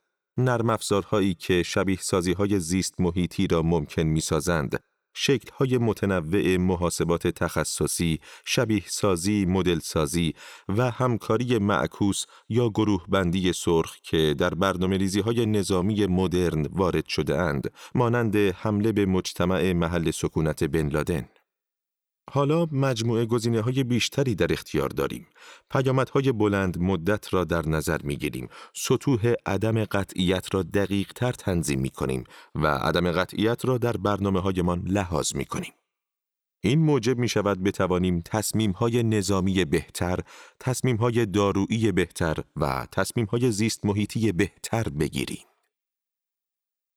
نرم که شبیه سازی های زیست محیطی را ممکن می سازند، شکل‌های متنوع محاسبات تخصصی، شبیه‌سازی، مدل‌سازی و همکاری معکوس یا گروه‌بندی سرخ که در برنامه‌ریزی‌های نظامی مدرن وارد شده‌اند، مانند حمله به مجتمع محل سکونت بنلادن حالا مجموعه گزینه های بیشتری در اختیار داریم. پیامدهای های بلند مدت را در نظر می گیریم. سطوح عدم قطعیت را دقیق تر تنظیم می کنیم و عدم قطعیت را در برنامه لحاظ می کنیم. این موجب می شود بتوانیم تصمیم های نظامی بهتر، تصمیم دارویی بهتر و تصمیم های زیست محیطی بهتر بگیریم.